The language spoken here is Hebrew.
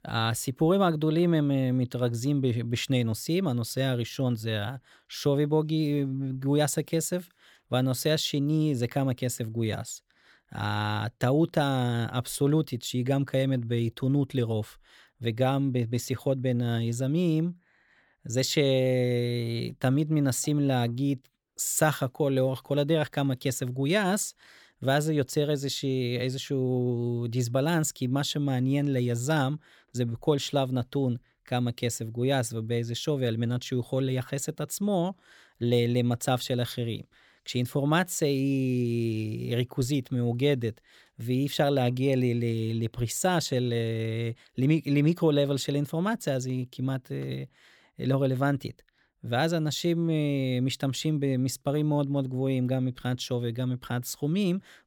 הסיפורים הגדולים הם מתרכזים בשני נושאים, הנושא הראשון זה השווי בו גויס הכסף, והנושא השני זה כמה כסף גויס. הטעות האבסולוטית שהיא גם קיימת בעיתונות לרוב, וגם בשיחות בין היזמים, זה שתמיד מנסים להגיד, סך הכל לאורך כל הדרך כמה כסף גויס ואז זה יוצר איזה שהוא דיסבלנס כי מה שמעניין ליזם זה בכל שלב נתון כמה כסף גויס ובאיזה שווי על מנת שהוא יכול לייחס את עצמו ל- למצב של אחרים. כשאינפורמציה היא ריכוזית מאוגדת ואי אפשר להגיע לפריסה של למיקרו ל- ל- ל- ב- ל- לבל של אינפורמציה אז היא כמעט לא רלוונטית. ואז אנשים משתמשים במספרים מאוד מאוד גבוהים גם מבחינת שווי גם מבחינת סכומים